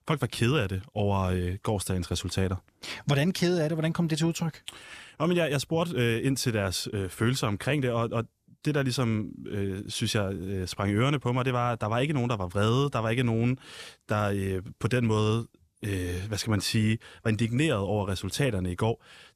Folk var kede af det over gårdsdagens resultater. Hvordan kede af det? Hvordan kom det til udtryk? Jeg spurgte ind til deres følelser omkring det, og det, der ligesom øh, synes jeg øh, sprang i ørene på mig, det var, at der var ikke nogen, der var vrede. Der var ikke nogen, der øh, på den måde, øh, hvad skal man sige, var indigneret over resultaterne i går.